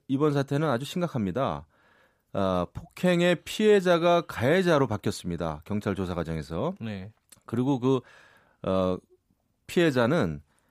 이번 사태는 아주 심각합니다. 아, 폭행의 피해자가 가해자로 바뀌었습니다. 경찰 조사 과정에서. 네. 그리고 그어 피해자는